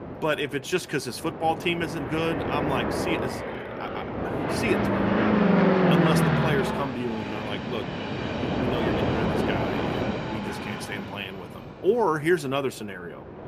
But if it's just because his football team isn't good, I'm like, see see it through. Unless the players come to you and they're like, look. You, you, we know you're getting rid of this guy and we just can't stand playing with him or here's another scenario